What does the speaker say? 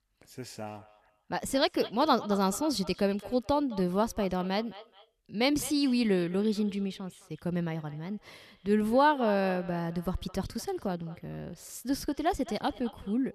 C'est ça. Bah, c'est vrai que moi, dans, dans un sens, j'étais quand même contente de voir Spider-Man même si, oui, le, l'origine du méchant, c'est quand même Iron Man, de le voir, euh, bah, de voir Peter tout seul, quoi. Donc, euh, c- de ce côté-là, c'était un peu cool.